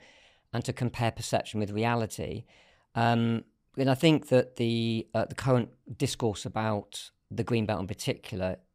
and to compare perception with reality. Um, and I think that the uh, the current discourse about the green belt, in particular,